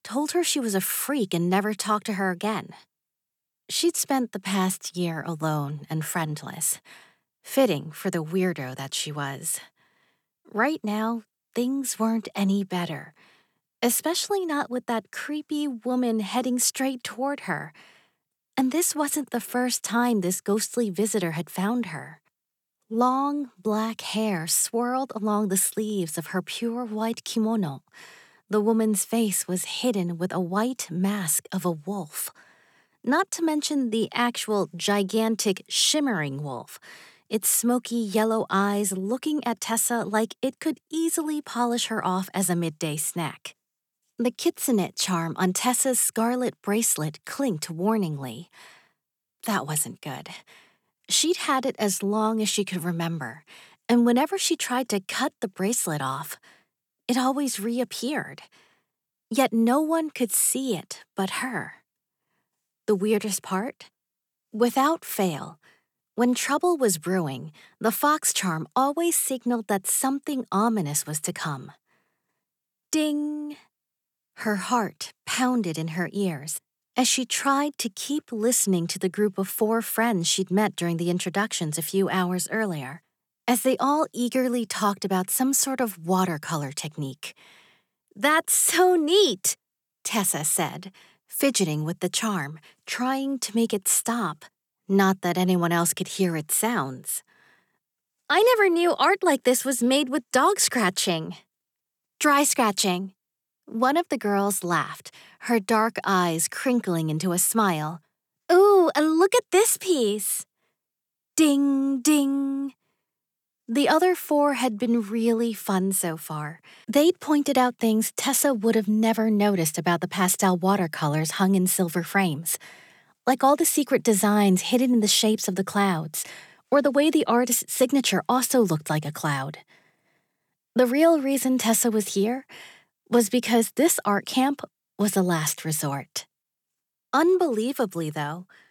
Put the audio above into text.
told her she was a freak and never talked to her again. She'd spent the past year alone and friendless. Fitting for the weirdo that she was. Right now, things weren't any better. Especially not with that creepy woman heading straight toward her. And this wasn't the first time this ghostly visitor had found her. Long, black hair swirled along the sleeves of her pure white kimono. The woman's face was hidden with a white mask of a wolf. Not to mention the actual gigantic, shimmering wolf. Its smoky yellow eyes looking at Tessa like it could easily polish her off as a midday snack. The Kitsunet charm on Tessa's scarlet bracelet clinked warningly. That wasn't good. She'd had it as long as she could remember, and whenever she tried to cut the bracelet off, it always reappeared. Yet no one could see it but her. The weirdest part, without fail. When trouble was brewing, the fox charm always signaled that something ominous was to come. Ding! Her heart pounded in her ears as she tried to keep listening to the group of four friends she'd met during the introductions a few hours earlier, as they all eagerly talked about some sort of watercolor technique. That's so neat! Tessa said, fidgeting with the charm, trying to make it stop. Not that anyone else could hear its sounds. I never knew art like this was made with dog scratching. Dry scratching. One of the girls laughed, her dark eyes crinkling into a smile. Ooh, and look at this piece. Ding, ding. The other four had been really fun so far. They'd pointed out things Tessa would have never noticed about the pastel watercolors hung in silver frames. Like all the secret designs hidden in the shapes of the clouds, or the way the artist's signature also looked like a cloud. The real reason Tessa was here was because this art camp was a last resort. Unbelievably, though,